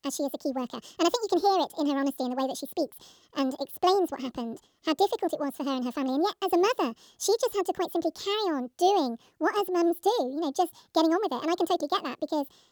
as she is a key worker and i think you can hear it in her honesty in the way that she speaks and explains what happened how difficult it was for her and her family and yet as a mother she just had to quite simply carry on doing what as mums do you know just getting on with it and i can totally get that because